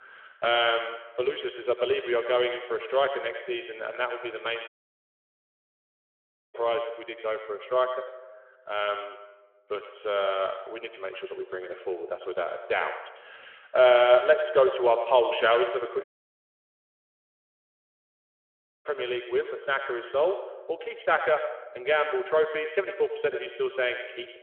Felicis says, I believe we are going in for a striker next season and that will be the main surprised if we did go for a striker. Um, but uh, we need to make sure that we bring in a forward. That's without a doubt. Uh, let's go to our poll, shall we? Just have a quick Premier League win but Saka is sold or keep Saka... And gamble trophies. 74% of you still saying keep